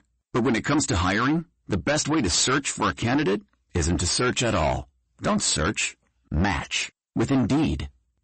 But when it comes to hiring, the best way to search for a candidate isn't to search at all. Don't search, match. With Indeed,